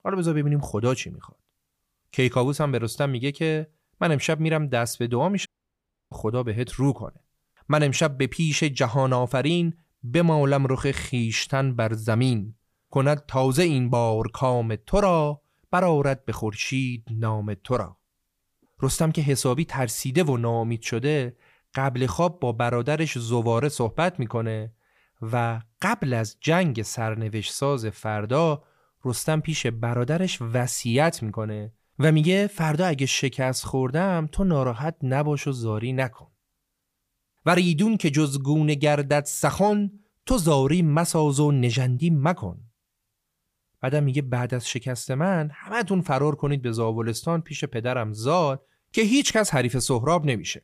حالا بذار ببینیم خدا چی میخواد کیکاووس هم به رستم میگه که من امشب میرم دست به دعا میشم خدا بهت رو کنه من امشب به پیش جهان آفرین به رخ خیشتن بر زمین کند تازه این بار کام تو را آورد به خورشید نام تو را رستم که حسابی ترسیده و نامید شده قبل خواب با برادرش زواره صحبت میکنه و قبل از جنگ سرنوشت ساز فردا رستم پیش برادرش وصیت میکنه و میگه فردا اگه شکست خوردم تو ناراحت نباش و زاری نکن و ریدون که جز گونه گردت سخن تو زاری مساز و نجندی مکن بعدم میگه بعد از شکست من همه فرار کنید به زاولستان پیش پدرم زاد که هیچ کس حریف صحراب نمیشه